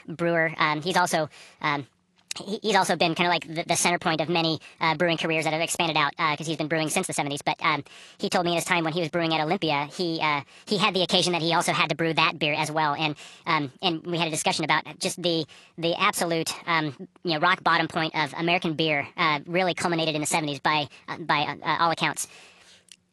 brewer. Um, he's also, um, he, he's also been kind of like the, the center point of many, uh, brewing careers that have expanded out, uh, cause he's been brewing since the seventies. But, um, he told me in his time when he was brewing at Olympia, he uh, he had the occasion that he also had to brew that beer as well, and um, and we had a discussion about just the the absolute um, you know rock bottom point of American beer uh, really culminated in the seventies by uh, by uh, uh, all accounts,